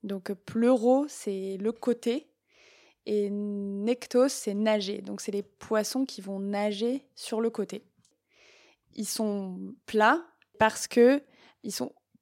Donc pleuro, c'est le côté et nectos, c'est nager. Donc c'est les poissons qui vont nager sur le côté. Ils sont plats. Parce que ils sont